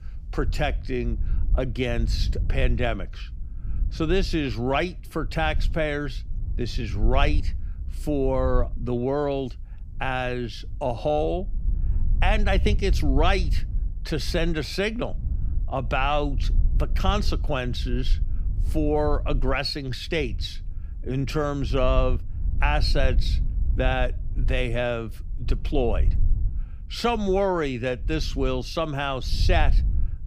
protecting against pandemics. So, this is right for taxpayers. This is right for the world as a whole. And I think it's right to send a signal about the consequences for aggressing states in terms of assets that they have deployed. Some worry that this will somehow set